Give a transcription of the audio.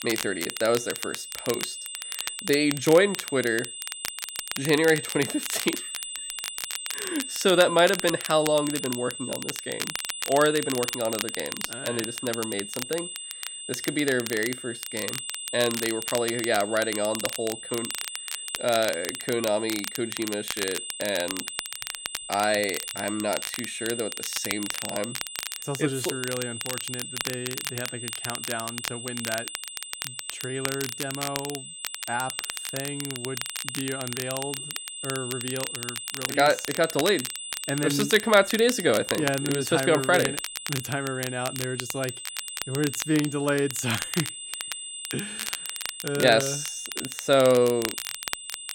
may 30th that was their first post they joined twitter january 2015 so that might have been how long they've been working on this game or they've been working on other games right. and they just never made something this could be their very first game and they were probably yeah writing on the whole Kon- uh, konami kojima shit and i i'm not too sure though at the same time it's also it's just l- really unfortunate that they they had like a countdown to when that trailer demo app thing would be unveiled or reveal or release. It got, it got delayed. And then, it was supposed to come out two days ago, I think. Yeah, and then it was supposed to be on Friday. Ran, the timer ran out, and they were just like, it's being delayed, sorry. uh, yes. So,